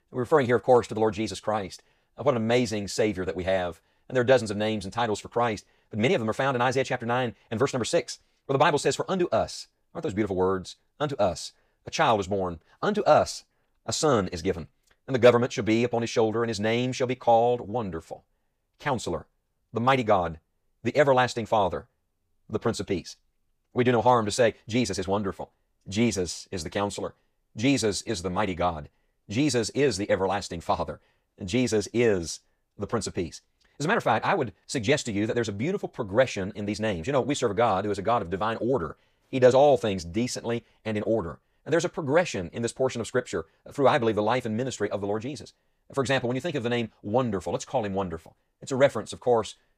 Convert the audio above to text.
We're referring here, of course, to the Lord Jesus Christ. What an amazing Savior that we have. And there are dozens of names and titles for Christ, but many of them are found in Isaiah chapter 9 and verse number 6, where the Bible says, For unto us, aren't those beautiful words? Unto us, a child is born, unto us, a son is given. And the government shall be upon his shoulder, and his name shall be called Wonderful. Counselor, the Mighty God, the Everlasting Father, the Prince of Peace. We do no harm to say Jesus is wonderful. Jesus is the Counselor. Jesus is the Mighty God. Jesus is the Everlasting Father. And Jesus is the Prince of Peace. As a matter of fact, I would suggest to you that there's a beautiful progression in these names. You know, we serve a God who is a God of divine order. He does all things decently and in order. And there's a progression in this portion of Scripture through, I believe, the life and ministry of the Lord Jesus. For example, when you think of the name Wonderful, let's call Him Wonderful. It's a reference, of course,